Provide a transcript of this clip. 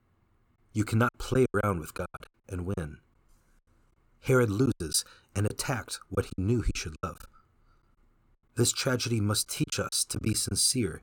You cannot play around with God and win. Herod loses and attacked what he knew he should love. This tragedy must teach us to be sincere